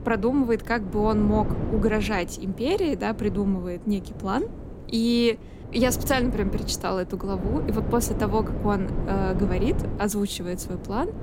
продумывает, как бы он мог угрожать империи, да, придумывает некий план. и... Я специально прям перечитала эту главу, и вот после того, как он э, говорит, озвучивает свой план,